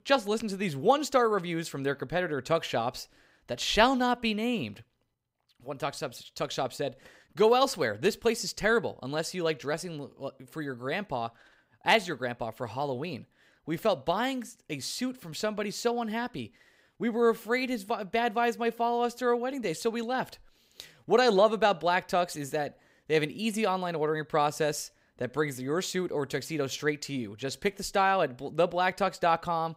Just listen to these one-star reviews from their competitor tux shops that shall not be named. One tux, tux shop said, "Go elsewhere. This place is terrible unless you like dressing l- l- for your grandpa." as your grandpa for halloween we felt buying a suit from somebody so unhappy we were afraid his vi- bad vibes might follow us to our wedding day so we left what i love about black tux is that they have an easy online ordering process that brings your suit or tuxedo straight to you just pick the style at theblacktux.com